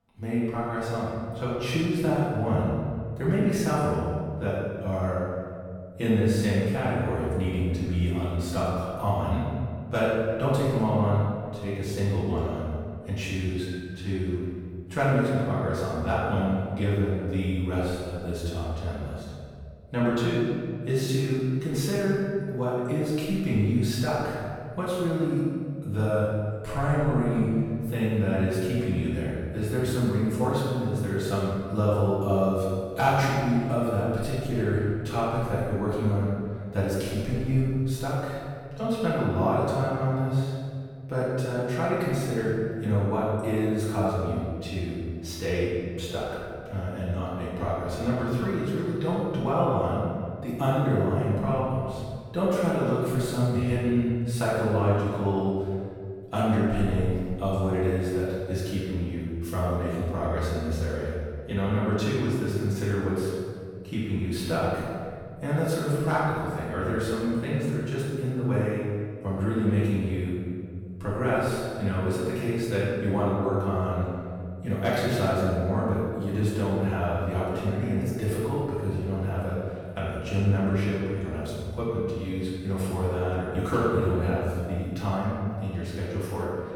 made progress on it. So choose that one. There may be several that are in this same category of needing to be unstuck on, but don't take them all on. Take a single one on and choose to try to make some progress on that one given the rest of this top 10 list. Number two, is to consider what is keeping you stuck. What's really the primary thing that is keeping you there? Is there some reinforcement? Is there some level of attribute of that particular topic that you're working on that is keeping you stuck? Don't spend a lot of time on this, but uh, try to consider, you know, what is causing you to stay stuck uh, and not make progress. And number 3 is really don't dwell on the underlying problems. Don't try to look for some hidden psychological underpinning of what it is that is keeping you from making progress in this area. You know, number two is this consider what's keeping you stuck. And that's sort of a practical thing. Are there some things that are just in the way or really making you progress? You know, is it the case that you want to work on you know exercising more but you just don't have the opportunity and it's difficult because you don't have a i don't know gym membership or you don't have some equipment to use you know for that or you currently don't have the time in your schedule for it